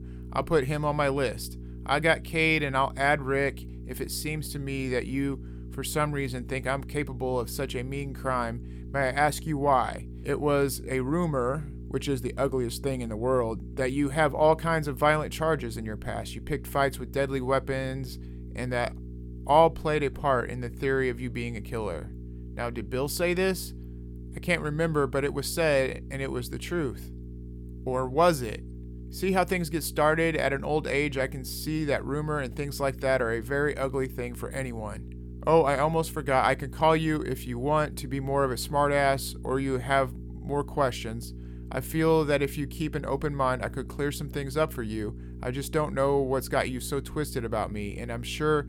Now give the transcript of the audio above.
I'll put him on my list. I got Cade and I'll add Rick. If it seems to me that you, for some reason, think I'm capable of such a mean crime, may I ask you why? It was a rumor, which is the ugliest thing in the world, that you have all kinds of violent charges in your past. You picked fights with deadly weapons and that all played a part in the theory of you being a killer. Now, did Bill say this? I can't remember, but it was said and it was the truth. Or was it? See how things get started at an old age. I can see that rumor and things like that are a very ugly thing for anyone. Oh, I almost forgot. I can call you if you want to be more of a smartass or you have more questions. I feel that if you keep an open mind, I could clear some things up for you. I just don't know what's got you so twisted about me, and I'm sure